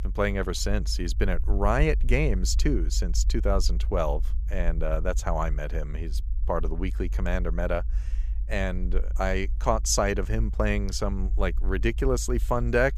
been playing ever since. He's been at Riot Games, too, since 2012. And uh, that's how I met him. He's part of the weekly Commander meta. And I caught sight of him playing some like ridiculously fun deck.